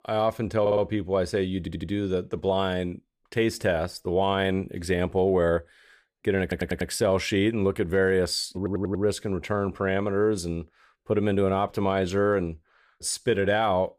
I often tell people, I say, you do the the blind Taste test, the wine example where get an Excel sheet and look at various risk and return parameters and put them into an optimizer and spit it out.